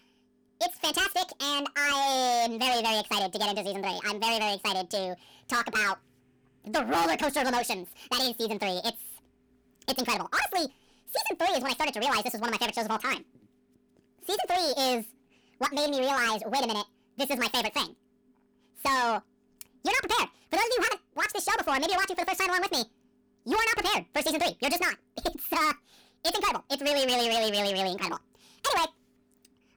it's fantastic and i'm very very excited to get into season three i'm very very excited to talk about the roller coaster of emotions that is season three it's it's incredible honestly season three is when i started to realize this was one of my favorite shows of all time Season three is what made me realize: wait a minute, this is my favorite thing. So, you're not prepared. For those of you who haven't watched this show before, maybe you're watching for the first time along with me. You are not prepared for season three. You're just not. It's uh, it's incredible. It's really, really, really, really, really incredible. Anyway,